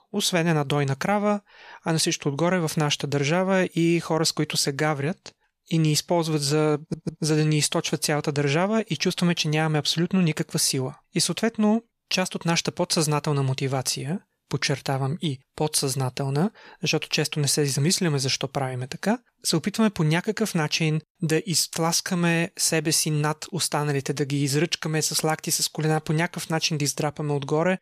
освен една дойна крава, а на също отгоре в нашата държава и хора, с които се гаврят и ни използват за, за да ни източват цялата държава и чувстваме, че нямаме абсолютно никаква сила. И съответно, част от нашата подсъзнателна мотивация Очертавам и подсъзнателна, защото често не се замисляме защо правиме така, се опитваме по някакъв начин да изтласкаме себе си над останалите, да ги изръчкаме с лакти, с колена, по някакъв начин да издрапаме отгоре,